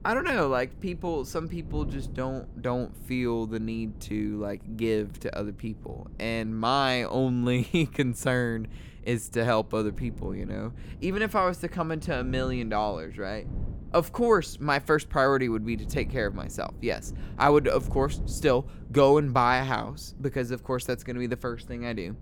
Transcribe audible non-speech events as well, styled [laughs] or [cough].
I don't know, like people. Some people just don't don't feel the need to like give to other people. And my only [laughs] concern is to help other people. You know, even if I was to come into a million dollars, right? Of course, my first priority would be to take care of myself. Yes, I would, of course, still go and buy a house because, of course, that's going to be the first thing I do.